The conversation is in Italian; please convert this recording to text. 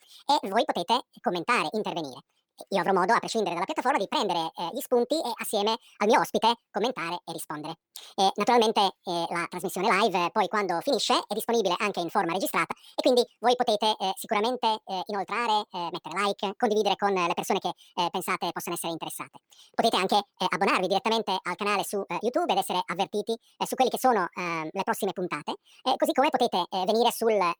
e voi potete commentare, intervenire io avrò modo, a prescindere dalla piattaforma, di prendere eh, gli spunti e assieme al mio ospite commentare e rispondere. E, naturalmente eh, la trasmissione live eh, poi quando finisce è disponibile anche in forma registrata e quindi voi potete eh, sicuramente eh, inoltrare, eh, mettere like, condividere con le persone che eh, pensate possano essere interessate. Potete anche eh, abbonarvi direttamente al canale su eh, YouTube ed essere avvertiti eh, su quelle che sono ehm, le prossime puntate, eh, così come potete eh, venire sul